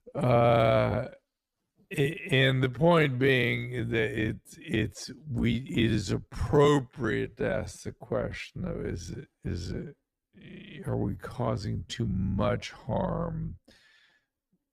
and the point being that it's it's we it is appropriate to ask the question of is it is it are we causing too much harm